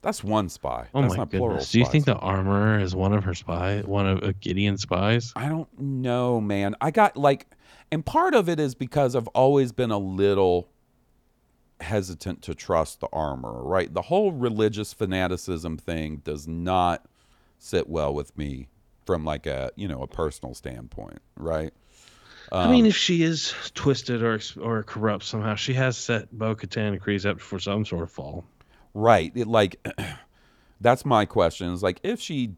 That's one spy. Oh that's my not goodness. Plural Do spies. you think the armor is one of her spies? One of uh, Gideon's spies? I don't know, man. I got like, and part of it is because I've always been a little hesitant to trust the armor. Right. The whole religious fanaticism thing does not sit well with me from like a you know a personal standpoint. Right. Um, I mean, if she is twisted or or corrupt somehow, she has set Bo-Katan and decrees up for some sort of fall, right? It, like, that's my question: it's like if she